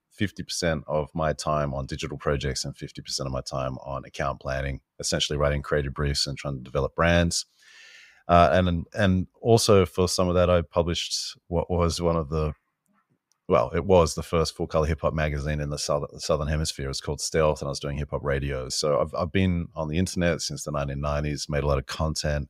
50% of my time on digital projects and 50% of my time on account planning, essentially writing creative briefs and trying to develop brands. Uh, and and also for some of that, I published what was one of the, well, it was the first full color hip hop magazine in the Southern, Southern Hemisphere. It's called Stealth and I was doing hip hop radio. So I've, I've been on the internet since the 1990s, made a lot of content,